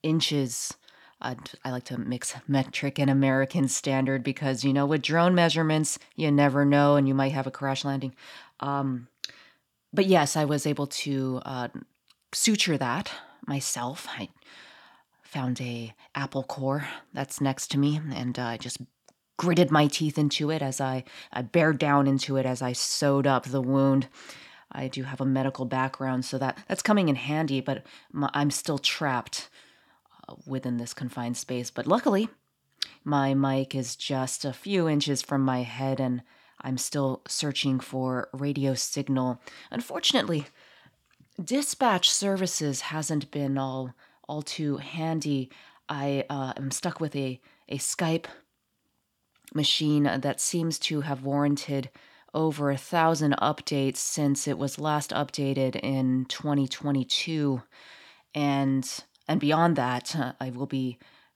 inches. I'd, I like to mix metric and American standard because you know with drone measurements, you never know and you might have a crash landing. Um, but yes, I was able to uh, suture that myself. I found a Apple core that's next to me, and I uh, just gritted my teeth into it as I I bared down into it as I sewed up the wound. I do have a medical background, so that that's coming in handy, but my, I'm still trapped within this confined space, but luckily, my mic is just a few inches from my head and I'm still searching for radio signal. Unfortunately, dispatch services hasn't been all all too handy. I uh, am stuck with a a Skype machine that seems to have warranted over a thousand updates since it was last updated in 2022 and and beyond that, uh, I will be